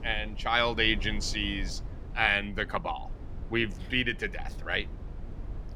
and child agencies and the cabal. We've beat it to death, right?